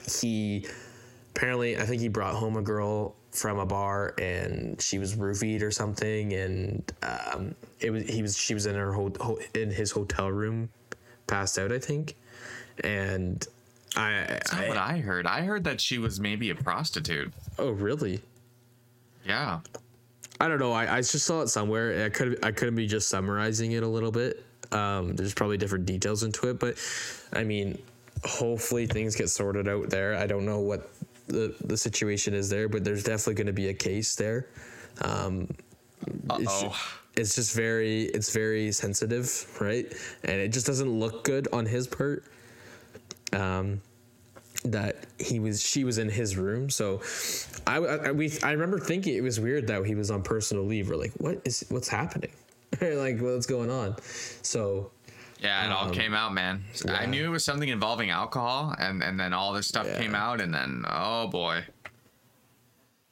he apparently, I think he brought home a girl from a bar and she was roofied or something. And, um, it was he was she was in her whole in his hotel room passed out i think and I, That's not I what i heard i heard that she was maybe a prostitute oh really yeah i don't know i, I just saw it somewhere i could i couldn't be just summarizing it a little bit um there's probably different details into it but i mean hopefully things get sorted out there i don't know what the the situation is there but there's definitely going to be a case there um uh-oh it's just very it's very sensitive right and it just doesn't look good on his part um, that he was she was in his room so i I, we, I remember thinking it was weird that he was on personal leave we're like what is what's happening like what's going on so yeah it um, all came out man yeah. i knew it was something involving alcohol and and then all this stuff yeah. came out and then oh boy